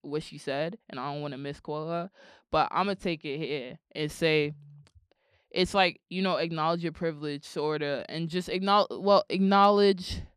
what she said, and I don't wanna misquote her, but I'm gonna take it here and say, it's like, you know, acknowledge your privilege, sort of, and just acknowledge, well, acknowledge